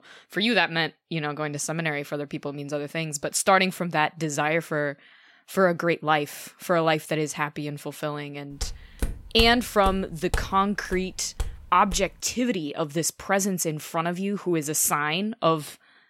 for you, that meant, you know, going to seminary for other people means other things, but starting from that desire for, for a great life, for a life that is happy and fulfilling and, and from the concrete objectivity of this presence in front of you who is a sign of,